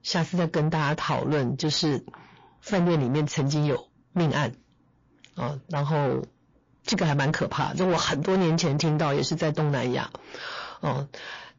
下次再跟大家讨论，就是饭店里面曾经有命案啊、哦。然后，这个还蛮可怕的。这我很多年前听到，也是在东南亚哦。